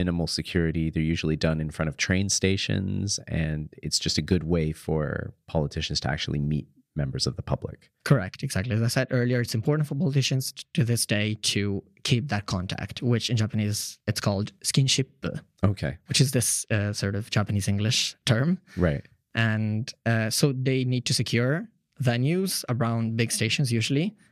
security, they're usually done in front of train stations, and it's just a good way for politicians to actually meet members of the public. Correct. Exactly. As I said earlier, it's important for politicians t- to this day to keep that contact, which in Japanese it's called skinship. Okay. Which is this uh, sort of Japanese English term. Right. And uh, so they need to secure venues around big stations usually,